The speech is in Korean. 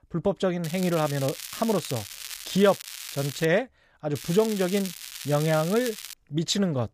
불법적인 행위를 함으로써 기업 전체에 아주 부정적인 영향을 미치는 것